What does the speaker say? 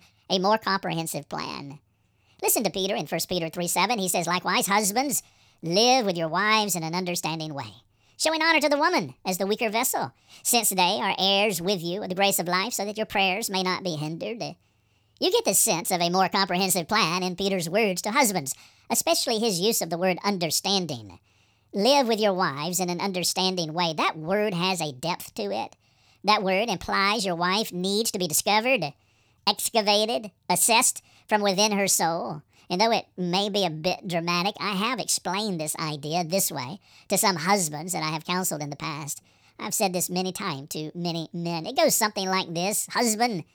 a more comprehensive plan. Listen to Peter in 1 Peter 3 7. He says, Likewise, husbands, live with your wives in an understanding way, showing honor to the woman as the weaker vessel. Since they are heirs with you of the grace of life, so that your prayers may not be hindered. You get the sense of a more comprehensive plan in Peter's words to husbands, especially his use of the word understanding. Live with your wives in an understanding way. That word has a depth to it. That word implies your wife needs to be discovered, excavated. Assessed from within her soul. And though it may be a bit dramatic, I have explained this idea this way to some husbands that I have counseled in the past. I've said this many times to many men. It goes something like this Husband,